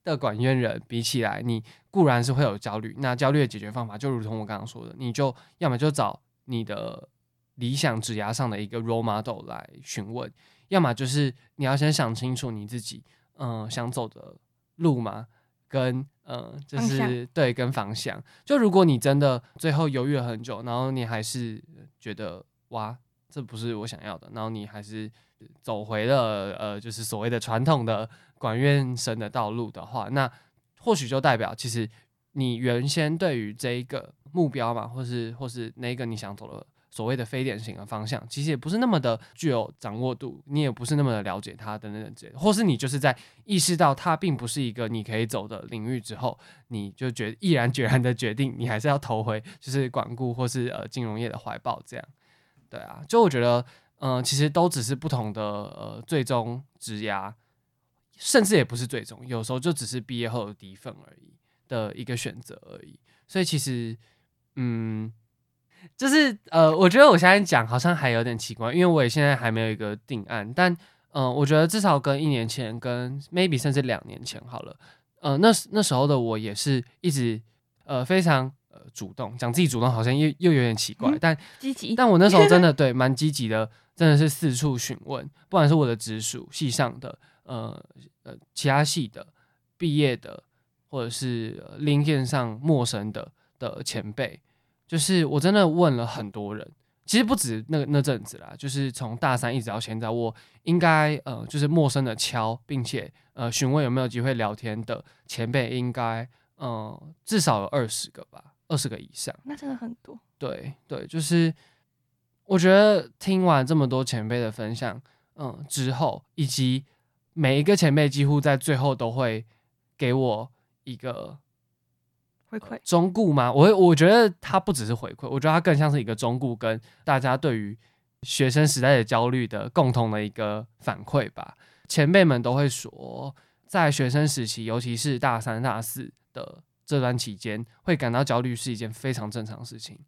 的管院人比起来，你固然是会有焦虑。那焦虑的解决方法，就如同我刚刚说的，你就要么就找你的理想指压上的一个 role model 来询问，要么就是你要先想清楚你自己，嗯、呃，想走的路嘛，跟嗯、呃，就是对，跟方向。就如果你真的最后犹豫了很久，然后你还是觉得哇。这不是我想要的，然后你还是走回了呃，就是所谓的传统的管院神的道路的话，那或许就代表其实你原先对于这一个目标嘛，或是或是那一个你想走的所谓的非典型的方向，其实也不是那么的具有掌握度，你也不是那么的了解它的那种之类的，或是你就是在意识到它并不是一个你可以走的领域之后，你就决毅然决然的决定，你还是要投回就是管顾或是呃金融业的怀抱，这样。对啊，就我觉得，嗯、呃，其实都只是不同的呃，最终职涯，甚至也不是最终，有时候就只是毕业后的第一份而已的一个选择而已。所以其实，嗯，就是呃，我觉得我现在讲好像还有点奇怪，因为我也现在还没有一个定案。但嗯、呃，我觉得至少跟一年前，跟 maybe 甚至两年前好了，呃、那那时候的我也是一直呃非常。主动讲自己主动好像又又有点奇怪，嗯、但但我那时候真的对蛮积极的，真的是四处询问，不管是我的直属系上的，呃呃其他系的毕业的，或者是 l i、呃、上陌生的的前辈，就是我真的问了很多人，其实不止那個、那阵子啦，就是从大三一直到现在，我应该呃就是陌生的敲，并且呃询问有没有机会聊天的前辈，应该呃至少有二十个吧。二十个以上，那真的很多。对对，就是我觉得听完这么多前辈的分享，嗯，之后以及每一个前辈几乎在最后都会给我一个回馈、呃、中顾吗？我我觉得他不只是回馈，我觉得他更像是一个中顾跟大家对于学生时代的焦虑的共同的一个反馈吧。前辈们都会说，在学生时期，尤其是大三、大四的。这段期间会感到焦虑是一件非常正常的事情